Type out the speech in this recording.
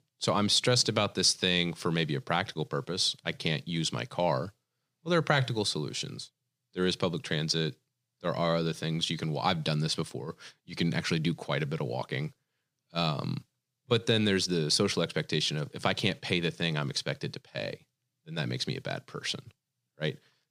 So I'm stressed about this thing for maybe a practical purpose. I can't use my car. Well, there are practical solutions. There is public transit. There are other things you can walk. Well, I've done this before. You can actually do quite a bit of walking. Um, but then there's the social expectation of if I can't pay the thing I'm expected to pay, then that makes me a bad person, right?